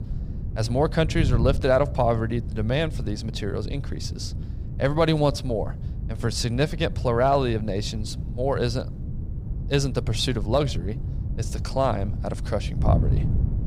as more countries are lifted out of poverty the demand for these materials increases everybody wants more and for a significant plurality of nations more isn't isn't the pursuit of luxury it's the climb out of crushing poverty